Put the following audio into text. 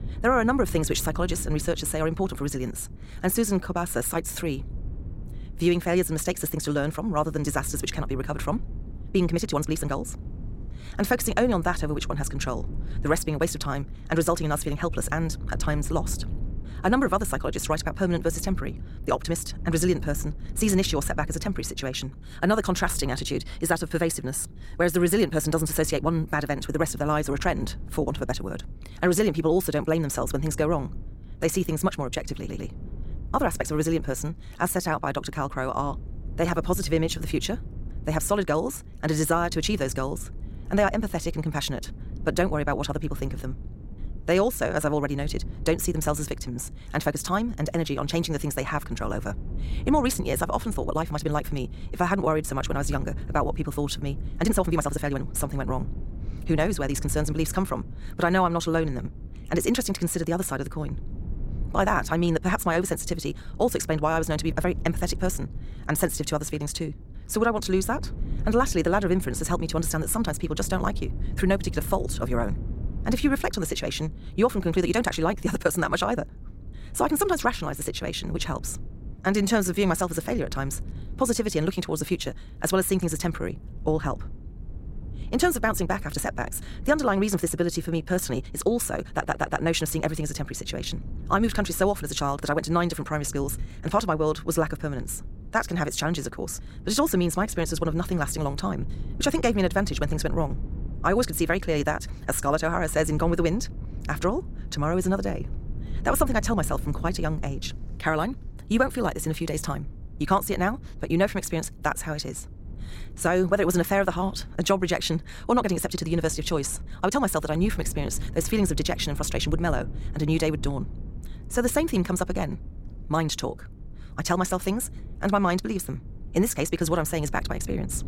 There are a number of things which psychologists and researchers say are important for resilience, and Susan Kobasa cites three. Viewing failures and mistakes as things to learn from rather than disasters which cannot be recovered from, being committed to one's beliefs and goals, and focusing only on that over which one has control, the rest being a waste of time and resulting in us feeling helpless and, at times, lost. A number of other psychologists write about permanent versus temporary. The optimist and resilient person sees an issue or setback as a temporary situation. Another contrasting attitude is that of pervasiveness. Whereas the resilient person doesn't associate one bad event with the rest of their lives or a trend, for want of a better word. And resilient people also don't blame themselves when things go wrong. They see things much more objectively. Other aspects of a resilient person, as set out by Dr. Carl Crow, are they have a positive image of the future, they have solid goals and a desire to achieve those goals, and they are empathetic and compassionate, but don't worry about what other people think of them. They also, as I've already noted, don't see themselves as victims and focus time and energy on changing the things they have control over. In more recent years, I've often thought what life might have been like for me if I hadn't worried so much when I was younger about what people thought of me and didn't so often view myself as a failure when something went wrong. Who knows where these concerns and beliefs come from, but I know I'm not alone in them. And it's interesting to consider the other side of the coin. By that, I mean that perhaps my oversensitivity also explained why I was known to be a very empathetic person and sensitive to others' feelings too. So, would I want to lose that? And latterly, the ladder of inference has helped me to understand that sometimes people just don't like you through no particular fault of your own. And if you reflect on the situation, you often conclude that you don't actually like the other person that much either. So, I can sometimes rationalise the situation, which helps. And in terms of viewing myself as a failure at times, Positivity and looking towards the future, as well as seeing things as temporary, all help. In terms of bouncing back after setbacks, the underlying reason for this ability for me personally is also that notion of seeing everything as a temporary situation. I moved countries so often as a child that I went to nine different primary schools, and part of my world was lack of permanence. That can have its challenges, of course, but it also means my experience was one of nothing lasting a long time, which I think gave me an advantage when things went wrong. I always could see very clearly that, as Scarlett O'Hara says in Gone with the Wind, after all, tomorrow is another day. That was something I'd tell myself from quite a young age. Caroline, you won't feel like this in a few days' time. You can't see it now, but you know from experience that's how it is. So, whether it was an affair of the heart, a job rejection, or not getting accepted to the university of choice, I would tell myself that I knew from experience those feelings of dejection and frustration would mellow and a new day would dawn. So the same theme comes up again mind talk. I tell myself things and my mind believes them. In this case, because what I'm saying is backed by experience.